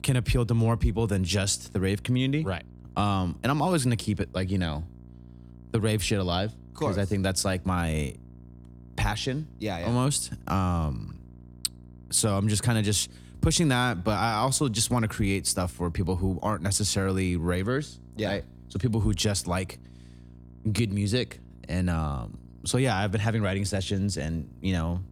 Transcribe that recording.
can appeal to more people than just the rave community, right? Um, And I'm always gonna keep it like you know, the rave shit alive, because I think that's like my passion. Yeah, yeah. Almost. Um so I'm just kind of just pushing that. But I also just want to create stuff for people who aren't necessarily Ravers. Yeah. Right? So people who just like good music. And um so yeah, I've been having writing sessions and, you know,